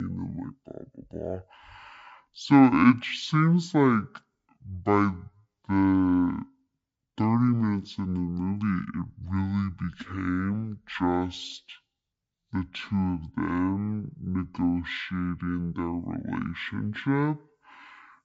and like blah blah blah. So it seems like by the 30 minutes in the movie, it really became just the two of them negotiating their relationship